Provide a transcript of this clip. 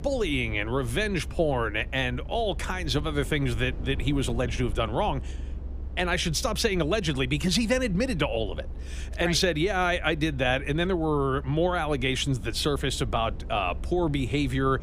bullying and revenge porn and all kinds of other things that that he was alleged to have done wrong and I should stop saying allegedly because he then admitted to all of it and right. said, "Yeah, I, I did that." And then there were more allegations that surfaced about uh, poor behavior